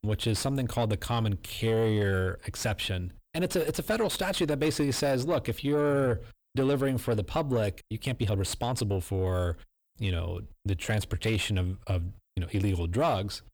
which is something called the common carrier exception, and it's a it's a federal statute that basically says, look, if you're delivering for the public, you can't be held responsible for, you know, the transportation of, of, you know, illegal drugs,